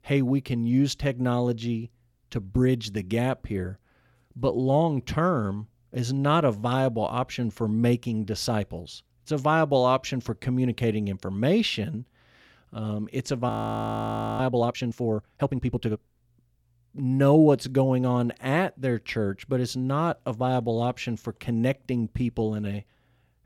Hey, we can use technology to bridge the gap here, but long term is not a viable option for making disciples. It's a viable option for communicating information, um, it's a viable option for helping people to know what's going on at their church, but it's not a viable option for connecting people in a,